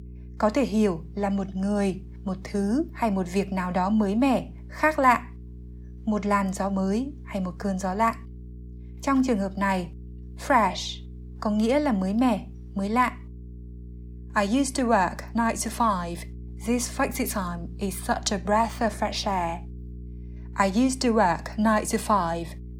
có thể hiểu là một người, một thứ hay một việc nào đó mới mẻ, khác lạ. Một làn gió mới hay một cơn gió lạ. Trong trường hợp này, Fresh có nghĩa là mới mẻ, mới lạ. I used to work night to five. This flexi time is such a breath of fresh air. I used to work night to five.